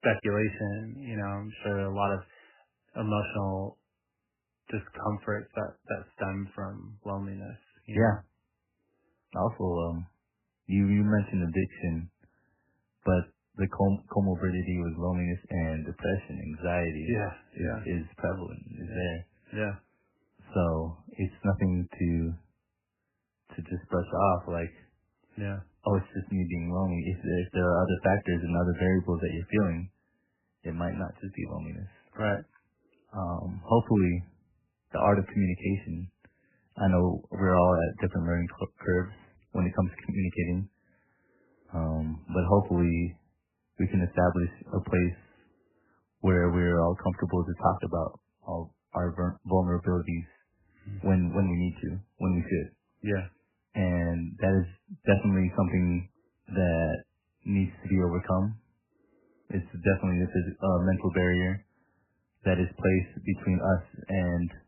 you know, I'm sure there are a lot of emotional discomforts that that stem from loneliness. You yeah. Know? Also, um, you you mentioned addiction, but the com- comorbidity with loneliness and depression, anxiety, yeah, is, yeah. is prevalent. Is yeah. there? Yeah. So it's nothing to, to just brush off like. Yeah. Oh, it's just me being lonely. If there if there are other factors and other variables that you're feeling, it might not just be loneliness, right? um Hopefully, the art of communication. I know we're all at different learning cor- curves when it comes to communicating. um But hopefully, we can establish a place where we're all comfortable to talk about all our ver- vulnerabilities mm-hmm. when when we need to, when we should. Yeah and that is definitely something that needs to be overcome it's definitely a physical mental barrier that is placed between us and